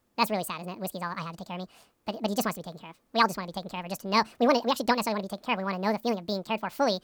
That's really sad, isn't it? Whiskey is all I have to take care of me. But but he just wants to be taken care of we all just want to be taken care of or just to know we want to we actually don't necessarily want to be taken care of we want to know the feeling of being cared for fully